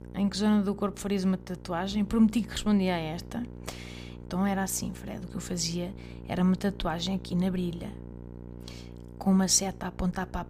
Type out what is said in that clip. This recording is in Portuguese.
em que zona do corpo farias uma tatuagem? Prometi que respondia a esta. Então era assim, Fred: o que eu fazia era uma tatuagem aqui na brilha, com uma seta a apontar para